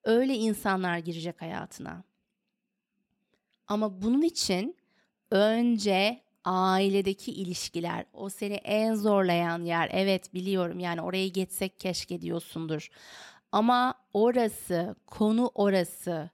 Öyle insanlar girecek hayatına. Ama bunun için önce ailedeki ilişkiler o seni en zorlayan yer evet biliyorum yani orayı geçsek keşke diyorsundur ama orası konu orası